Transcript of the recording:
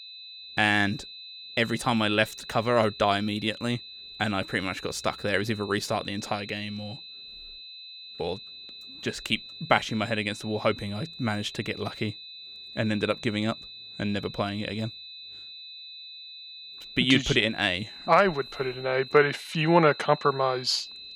And every time I left cover, I would die immediately. And I pretty much got stuck there. It was either restart the entire game or, or just keep bashing my head against the wall, hoping I managed to get lucky and ended up giving up. And never playing it again. But you'd you would put it in A. I would put it in A. But if you want to compromise